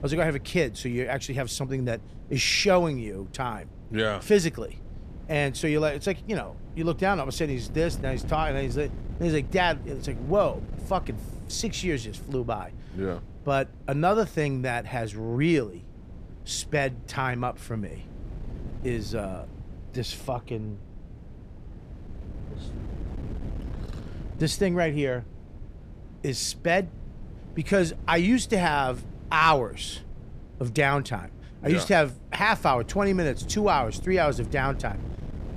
was like, I have a kid, so you actually have something that is showing you time. Yeah. Physically. And so you like it's like, you know, you look down and all of a sudden he's this, and now he's talking and he's, and he's like, Dad, it's like, whoa, fucking six years just flew by. Yeah. But another thing that has really sped time up for me is uh, this fucking this stupid thing. This thing right here. Is sped because I used to have hours of downtime. I yeah. used to have half hour, twenty minutes, two hours, three hours of downtime.